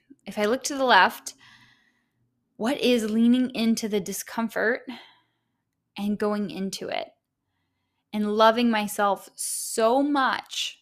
if I look to the left, what is leaning into the discomfort and going into it? And loving myself so much,